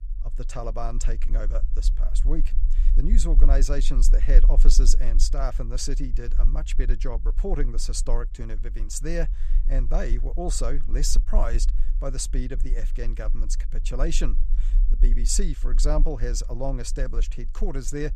Of the Taliban taking over this past week. The news organisations that had officers and staff in the city did a much better job reporting this historic turn of events there, and they were also less surprised by the speed of the Afghan government's capitulation. The BBC, for example, has a long established headquarters there,